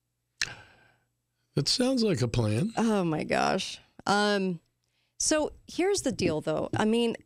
That sounds like a plan. Oh, my gosh. Um, so, here's the deal, though. I mean,